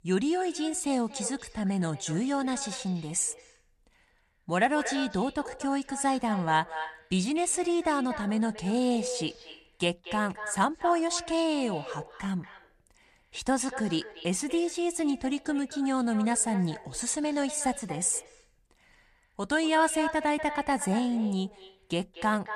より良い人生を築くための重要な指針です。モラロジー道徳教育財団は、ビジネスリーダーのための経営し月間三方よし経営を発刊。人づくり、SDGs に取り組む企業の皆さんにおすすめの一冊です。お問い合わせいただいた方全員に、月刊